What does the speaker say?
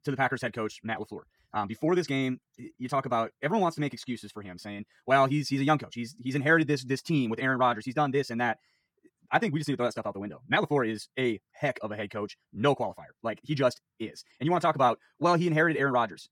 to the Packers head coach Matt Lafleur. Um, before this game, you talk about everyone wants to make excuses for him saying. Well, he's he's a young coach. He's he's inherited this this team with Aaron Rodgers. He's done this and that. I think we just need to throw that stuff out the window. Matt Lafleur is a heck of a head coach, no qualifier. Like he just is. And you want to talk about? Well, he inherited Aaron Rodgers.